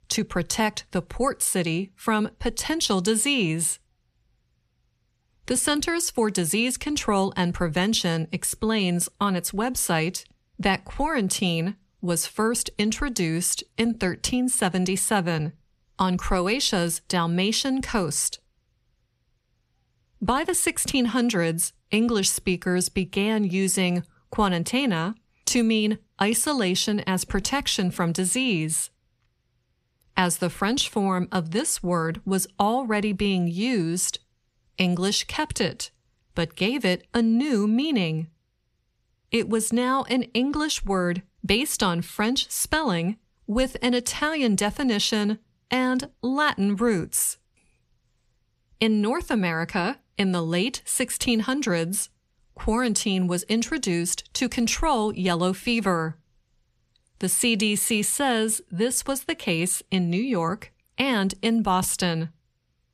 to protect the port city from potential disease. The Centers for Disease Control and Prevention explains on its website that quarantine was first introduced in 1377 on Croatia's Dalmatian coast. By the 1600s, English speakers began using quarantena to mean isolation as protection from disease. As the French form of this word was already being used, English kept it, but gave it a new meaning. It was now an English word based on French spelling with an Italian definition and Latin roots. In North America, in the late 1600s, Quarantine was introduced to control yellow fever. The CDC says this was the case in New York and in Boston.